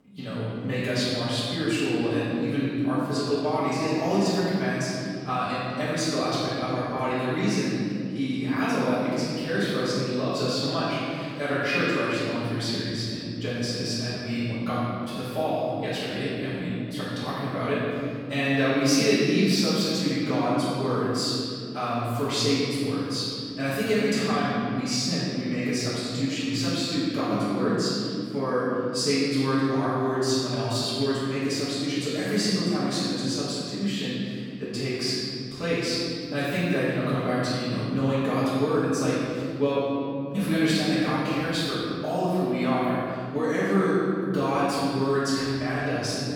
you know make us more spiritual and even our physical bodies he has all these different commands uh, in every single aspect of our body and the reason he has all that because he cares for us and he loves us so much at our church we're actually going through a series in genesis and we got To the fall yesterday, and we started talking about it. And uh, we see that Eve substituted God's words um, for Satan's words. And I think every time we sin, we make a substitution. We substitute God's Mm -hmm. words for Satan's words, our words, someone else's words. We make a substitution. So every single time we sin, there's a substitution that takes place. And I think that, you know, coming back to, you know, knowing God's word, it's like, well, if we understand that God cares for all of who we are, wherever God's words command us in